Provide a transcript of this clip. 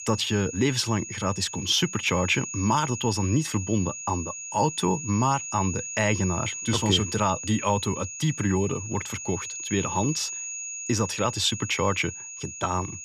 dat je levenslang gratis kon superchargen, maar dat was dan niet verbonden aan de auto, maar aan de eigenaar. Dus okay. zodra die auto uit die periode wordt verkocht, tweedehands, is dat gratis superchargen gedaan.